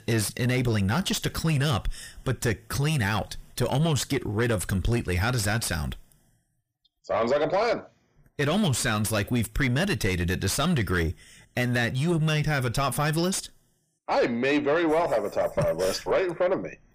is enabling, not just to clean up, but to clean out. To Almost get rid of completely. How does that sound? Sounds like a plan. It almost sounds like we've premeditated it to some degree, and that you might have a top five list. I may very well have a top five list right in front of me.